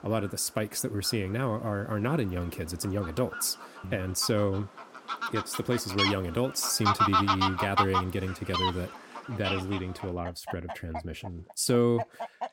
a lot of the spikes that we're seeing now are are not in young kids; it's in young adults. Mm-hmm. And so, it's the places where young adults seem to be gathering and getting together that that is leading to a lot of spread of transmission. So.